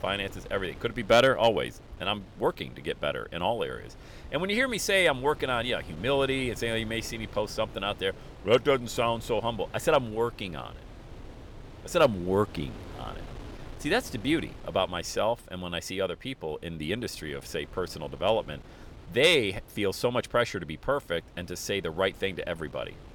everything. Could it be better? Always. And I'm working to get better in all areas. And when you hear me say I'm working on, yeah, humility and saying oh, you may see me post something out there, that doesn't sound so humble. I said I'm working on it. I said I'm working on it. See, that's the beauty about myself. And when I see other people in the industry of, say, personal development, they feel so much pressure to be perfect and to say the right thing to everybody.